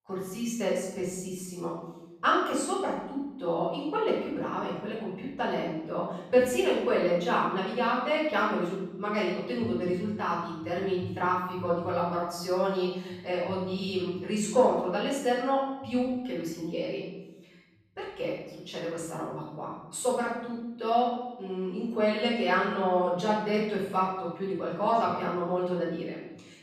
corsiste spessissimo anche soprattutto in quelle più brave, in quelle con più talento, persino in quelle già navigate che hanno risu- magari ottenuto dei risultati in termini di traffico, di collaborazioni eh, o di riscontro dall'esterno più che lusinghieri. Perché succede questa roba qua? Soprattutto mh, in quelle che hanno già detto e fatto più di qualcosa, o che hanno molto da dire.